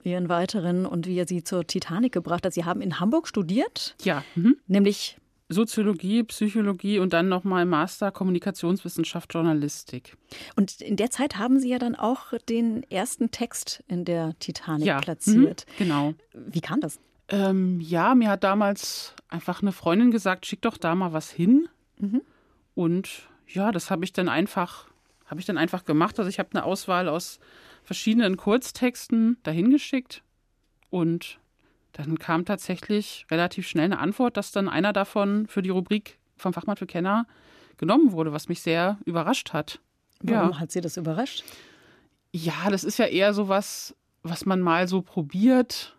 ihren weiteren und wie er sie zur Titanic gebracht hat. Sie haben in Hamburg studiert, ja, mh. nämlich Soziologie, Psychologie und dann noch mal Master Kommunikationswissenschaft Journalistik. Und in der Zeit haben Sie ja dann auch den ersten Text in der Titanic ja, platziert. Mh, genau. Wie kam das? Ähm, ja, mir hat damals einfach eine Freundin gesagt: schick doch da mal was hin. Mhm. Und ja, das habe ich dann einfach, habe ich dann einfach gemacht. Also, ich habe eine Auswahl aus verschiedenen Kurztexten dahin geschickt und dann kam tatsächlich relativ schnell eine Antwort, dass dann einer davon für die Rubrik vom Fachmann für Kenner genommen wurde, was mich sehr überrascht hat. Ja. Warum hat sie das überrascht? Ja, das ist ja eher so was, was man mal so probiert